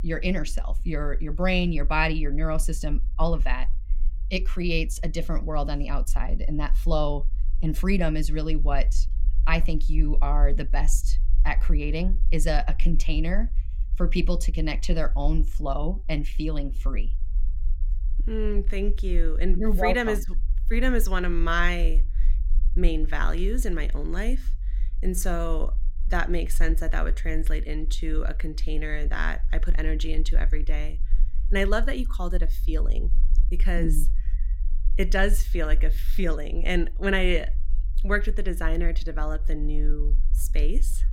your inner self your your brain your body your neural system all of that it creates a different world on the outside and that flow and freedom is really what i think you are the best at creating is a, a container for people to connect to their own flow and feeling free mm, thank you and You're freedom welcome. is freedom is one of my main values in my own life and so that makes sense that that would translate into a container that I put energy into every day. And I love that you called it a feeling because mm. it does feel like a feeling. And when I worked with the designer to develop the new space,